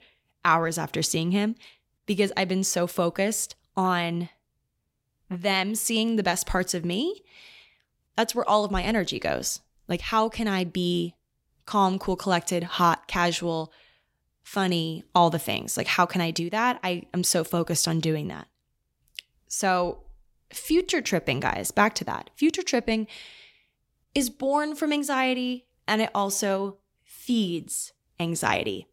hours after seeing him, because I've been so focused on them seeing the best parts of me. That's where all of my energy goes. Like, how can I be calm, cool, collected, hot, casual, funny, all the things? Like, how can I do that? I am so focused on doing that. So, future tripping, guys, back to that. Future tripping is born from anxiety. And it also feeds anxiety.